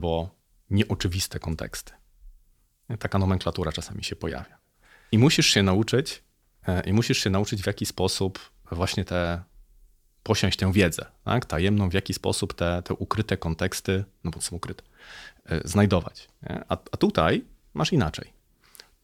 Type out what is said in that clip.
nieoczywiste konteksty. Taka nomenklatura czasami się pojawia. I musisz się nauczyć, i musisz się nauczyć w jaki sposób właśnie te posiąść tę wiedzę, tajemną, w jaki sposób te te ukryte konteksty, no bo są ukryte, znajdować. A, A tutaj masz inaczej.